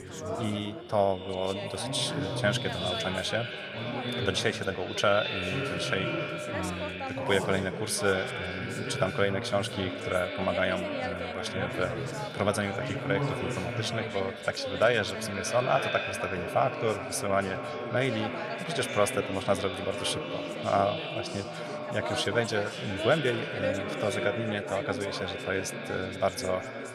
i to było dosyć ciężkie do nauczania się. Do dzisiaj się tego uczę i do dzisiaj wykupuję kolejne kursy, czytam kolejne książki, które pomagają właśnie w prowadzeniu takich projektów informatycznych, bo to tak się wydaje, że w sumie są, a to tak, wystawienie faktur, wysyłanie maili. No przecież proste, to można zrobić bardzo szybko. A właśnie jak już się wejdzie głębiej w to zagadnienie, to okazuje się, że to jest bardzo,